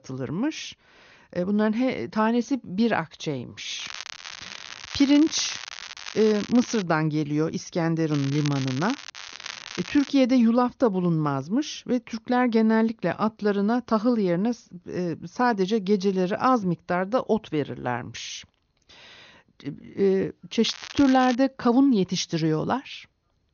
Bunların he, tanesi bir akçeymiş. Pirinç Mısır'dan geliyor İskenderun Limanı'na. Türkiye'de yulaf da bulunmazmış. Ve Türkler genellikle atlarına tahıl yerine sadece geceleri az miktarda ot verirlermiş. Çeşitli türlerde kavun yetiştiriyorlar.